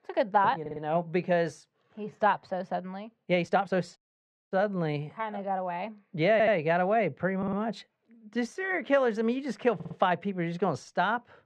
It's a good thought, but, you know, because he stopped so suddenly. Yeah, he stopped so suddenly. Kind of got away. Yeah, he got away pretty much. The serial killers. I mean, you just killed five people. You're just going to stop?